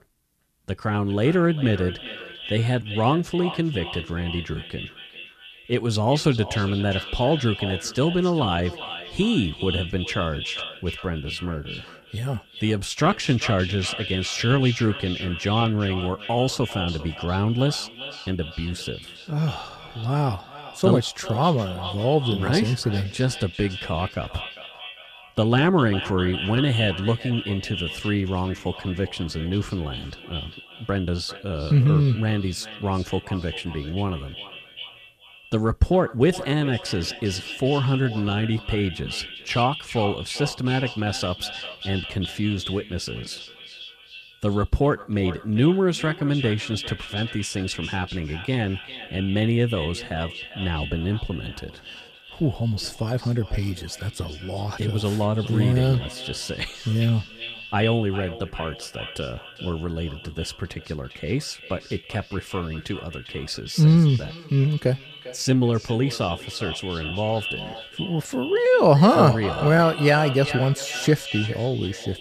The Crown later admitted they had wrongfully convicted Randy Drukin. It was also determined that if Paul Drukin had still been alive, he would have been charged with Brenda's murder. Yeah. The obstruction charges against Shirley Drukin and John Ring were also found to be groundless and abusive. Oh, wow. So the, much trauma involved in right? this incident. Just a big cock up. The Lammer inquiry went ahead looking into the three wrongful convictions in Newfoundland, uh, Brenda's uh, mm-hmm. or Randy's wrongful conviction being one of them. The report with annexes is 490 pages, chock full of systematic mess ups and confused witnesses. The report made numerous recommendations to prevent these things from happening again, and many of those have now been implemented. Ooh, almost 500 pages. That's a lot. It was of... a lot of reading, yeah. let's just say. Yeah. I only read the parts that uh, were related to this particular case, but it kept referring to other cases mm. as that. Mm, okay. Similar police officers were involved in. For, for real, huh? For oh, real. Well, yeah, I guess once shifty, always